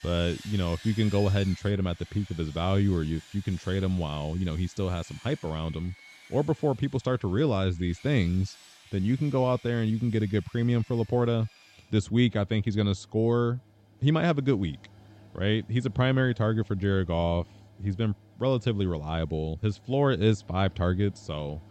But you know, if you can go ahead and trade him at the peak of his value, or you if you can trade him while you know he still has some hype around him, or before people start to realize these things, then you can go out there and you can get a good premium for Laporta this week. I think he's gonna score. He might have a good week, right? He's a primary target for Jared Goff. He's been relatively reliable. His floor is five targets. So